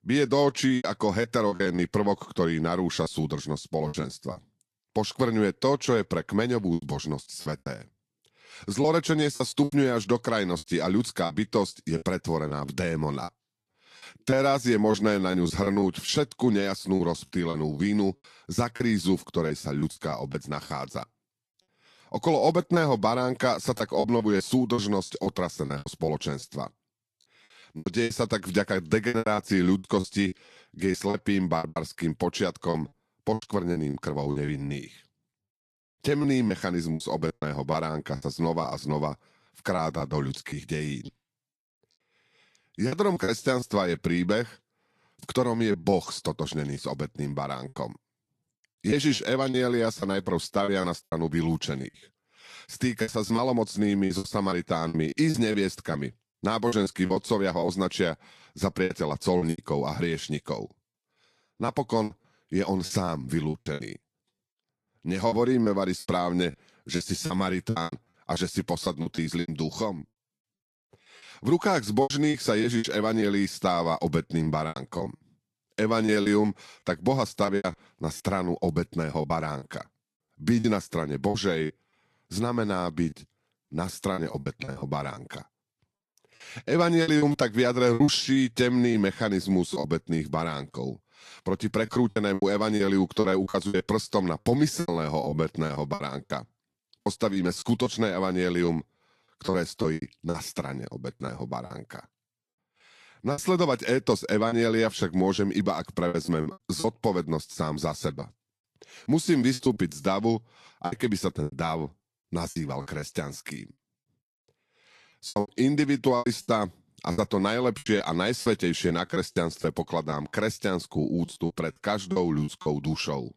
Bije do očí ako heterogénny prvok, ktorý narúša súdržnosť spoločenstva. Poškvrňuje to, čo je pre kmeňovú zbožnosť sveté. Zlorečenie sa stupňuje až do krajnosti a ľudská bytosť je pretvorená v démona. Teraz je možné na ňu zhrnúť všetku nejasnú rozptýlenú vínu za krízu, v ktorej sa ľudská obec nachádza. Okolo obetného baránka sa tak obnovuje súdržnosť otraseného spoločenstva. No deje sa tak vďaka degenerácii ľudskosti k jej slepým barbarským počiatkom poškvrneným krvou nevinných temný mechanizmus obetného baránka sa znova a znova vkráda do ľudských dejín. Jadrom kresťanstva je príbeh, v ktorom je Boh stotožnený s obetným baránkom. Ježiš Evanielia sa najprv stavia na stranu vylúčených. Stýka sa s malomocnými, so samaritánmi i s neviestkami. Náboženskí vodcovia ho označia za priateľa colníkov a hriešnikov. Napokon je on sám vylúčený. Nehovoríme Vary správne, že si Samaritán a že si posadnutý zlým duchom? V rukách zbožných sa Ježiš Evanielí stáva obetným baránkom. Evanielium tak Boha stavia na stranu obetného baránka. Byť na strane Božej znamená byť na strane obetného baránka. Evanielium tak jadre ruší temný mechanizmus obetných baránkov proti prekrútenému evanieliu, ktoré ukazuje prstom na pomyselného obetného baránka. Postavíme skutočné evanielium, ktoré stojí na strane obetného baránka. Nasledovať étos evanielia však môžem iba, ak prevezmem zodpovednosť sám za seba. Musím vystúpiť z davu, aj keby sa ten dav nazýval kresťanským. Som individualista, a za to najlepšie a najsvetejšie na kresťanstve pokladám kresťanskú úctu pred každou ľudskou dušou,